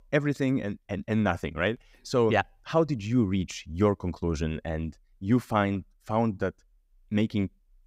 everything and, and, and nothing right so yeah how did you reach your conclusion and you find found that making